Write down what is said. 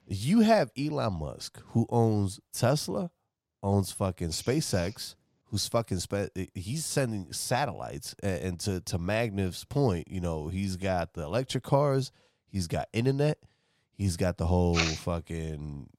you have Elon Musk, who owns Tesla, owns fucking SpaceX. Who's fucking spe- He's sending satellites. And to, to Magnus' point, you know, he's got the electric cars, he's got internet, he's got the whole fucking